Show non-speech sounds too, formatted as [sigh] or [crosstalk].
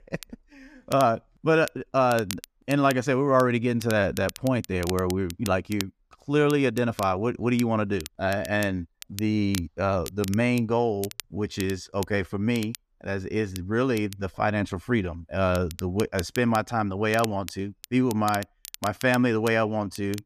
it. [laughs] uh, but uh, uh, and like I said, we were already getting to that that point there where we like you clearly identify what, what do you want to do? Uh, and the uh, the main goal, which is OK for me, as is, is really the financial freedom. Uh, the way I spend my time, the way I want to be with my my family, the way I want to.